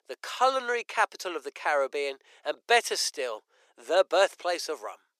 the culinary capital of the Caribbean, and better still, the birthplace of rum.